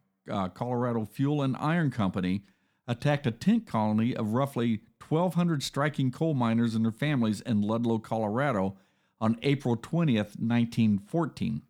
Uh, Colorado Fuel and Iron Company attacked a tent colony of roughly 1,200 striking coal miners and their families in Ludlow, Colorado on April 20, 1914.